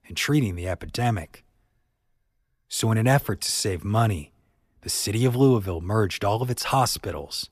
in treating the epidemic. So, in an effort to save money, the city of Louisville merged all of its hospitals